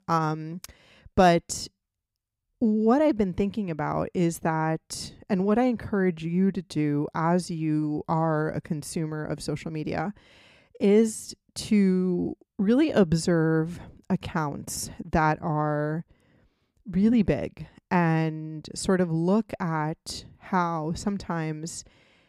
um, but what i've been thinking about is that and what i encourage you to do as you are a consumer of social media is to really observe accounts that are really big and sort of look at how sometimes